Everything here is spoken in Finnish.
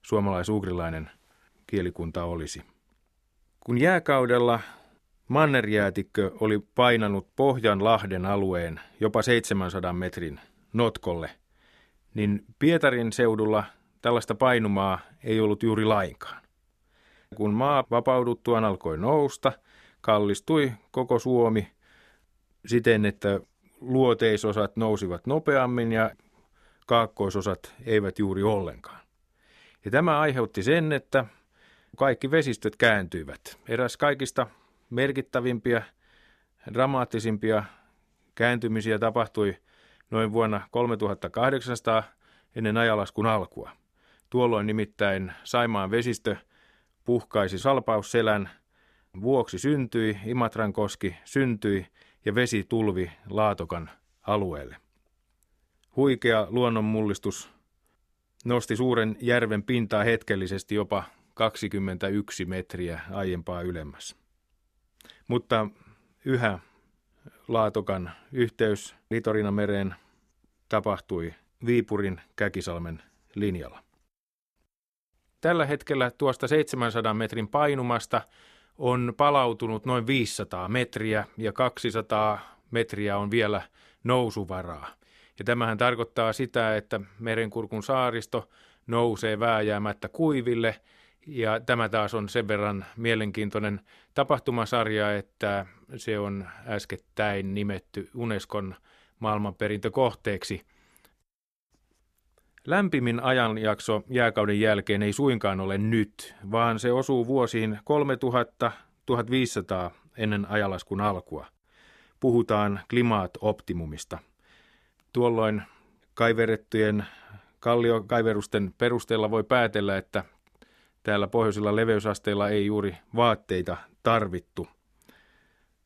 suomalaisuurilainen kielikunta olisi. Kun jääkaudella Mannerjäätikkö oli painanut Pohjanlahden alueen jopa 700 metrin notkolle, niin Pietarin seudulla tällaista painumaa ei ollut juuri lainkaan. Kun maa vapauduttuan alkoi nousta, kallistui koko Suomi siten, että luoteisosat nousivat nopeammin ja kaakkoisosat eivät juuri ollenkaan. Ja tämä aiheutti sen, että kaikki vesistöt kääntyivät. Eräs kaikista merkittävimpiä, dramaattisimpia kääntymisiä tapahtui noin vuonna 3800 ennen ajalaskun alkua. Tuolloin nimittäin Saimaan vesistö puhkaisi salpausselän, vuoksi syntyi, Imatran koski syntyi ja vesi tulvi Laatokan alueelle. Huikea luonnonmullistus nosti suuren järven pintaa hetkellisesti jopa 21 metriä aiempaa ylemmässä. Mutta yhä laatokan yhteys Litorinamereen tapahtui Viipurin-Käkisalmen linjalla. Tällä hetkellä tuosta 700 metrin painumasta on palautunut noin 500 metriä ja 200 metriä on vielä nousuvaraa. Ja tämähän tarkoittaa sitä, että merenkurkun saaristo nousee vääjäämättä kuiville – ja tämä taas on sen verran mielenkiintoinen tapahtumasarja, että se on äskettäin nimetty Unescon maailmanperintökohteeksi. Lämpimin ajanjakso jääkauden jälkeen ei suinkaan ole nyt, vaan se osuu vuosiin 3000-1500 ennen ajalaskun alkua. Puhutaan klimaatoptimumista. Tuolloin kaiverettujen kalliokaiverusten perusteella voi päätellä, että täällä pohjoisilla leveysasteilla ei juuri vaatteita tarvittu.